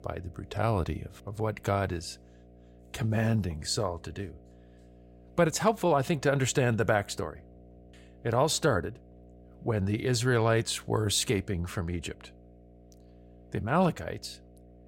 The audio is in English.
by the brutality of, of what god is commanding saul to do but it's helpful i think to understand the backstory it all started when the israelites were escaping from egypt the amalekites